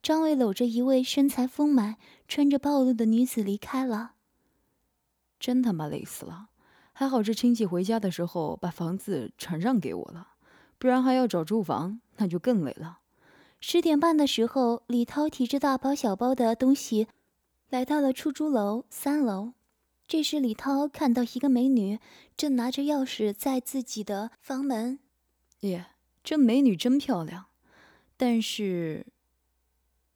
张伟搂着一位身材丰满、穿着暴露的女子离开了。真他妈累死了！还好这亲戚回家的时候把房子转让给我了，不然还要找住房，那就更累了。十点半的时候，李涛提着大包小包的东西，来到了出租楼三楼。这时，李涛看到一个美女正拿着钥匙在自己的房门。耶、yeah,，这美女真漂亮，但是